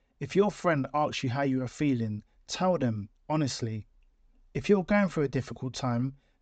If your friend asks you how you are feeling, tell them honestly. If you're going through a difficult time,